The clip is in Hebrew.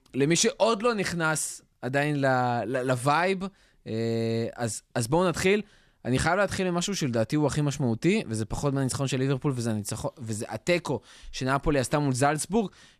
למי שעוד לא נכנס עדיין לווייב, uh, אז, אז בואו נתחיל. אני חייב להתחיל עם משהו שלדעתי הוא הכי משמעותי, וזה פחות מהניצחון של ליברפול, וזה התיקו שנאפולי עשתה מול זלצבורג,